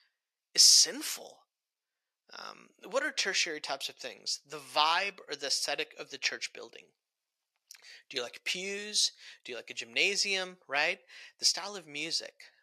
is sinful. Um, what are tertiary types of things? The vibe or the aesthetic of the church building. Do you like pews? Do you like a gymnasium? Right? The style of music.